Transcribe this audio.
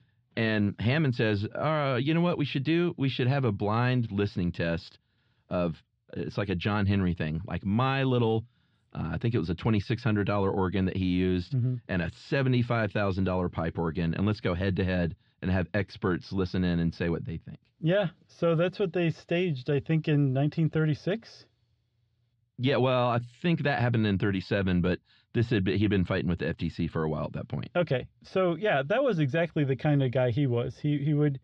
And Hammond says,, oh, you know what we should do? We should have a blind listening test of it's like a John Henry thing. like my little, uh, I think it was a twenty six hundred dollar organ that he used, mm-hmm. and a seventy five thousand dollar pipe organ. And let's go head to head and have experts listen in and say what they think. Yeah, so that's what they staged, I think, in nineteen thirty six. Yeah, well, I think that happened in thirty seven, but this had been, he'd been fighting with the FTC for a while at that point. Okay, so yeah, that was exactly the kind of guy he was. He he would